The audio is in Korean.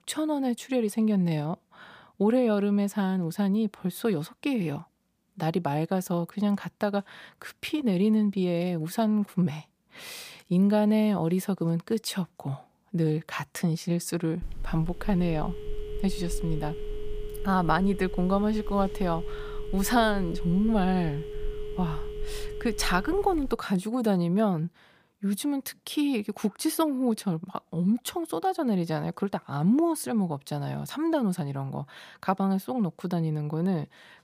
6천원의 출혈이 생겼네요. 올해 여름에 산 우산이 벌써 6개예요. 날이 맑아서 그냥 갔다가 급히 내리는 비에 우산 구매. 인간의 어리석음은 끝이 없고 늘 같은 실수를 반복하네요. 해주셨습니다. 아 많이들 공감하실 것 같아요. 우산 정말 와그 작은 거는 또 가지고 다니면 요즘은 특히 국지성 호우처럼 막 엄청 쏟아져 내리잖아요. 그럴 때 아무 쓸모가 없잖아요. 3단 우산 이런 거 가방에 쏙 넣고 다니는 거는